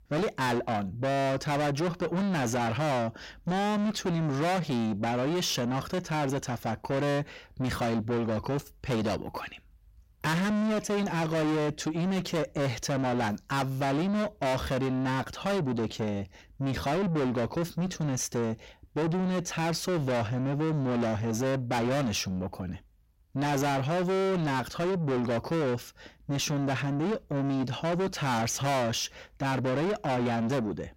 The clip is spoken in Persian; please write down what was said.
ولی الان با توجه به اون نظرها ما میتونیم راهی برای شناخت طرز تفکر میخایل بولگاکوف پیدا بکنیم اهمیت این عقایه تو اینه که احتمالا اولین و آخرین نقدهایی بوده که میخایل بولگاکوف میتونسته بدون ترس و واهمه و ملاحظه بیانشون بکنه. نظرها و نقدهای بولگاکوف نشوندهنده امیدها و ترسهاش درباره آینده بوده.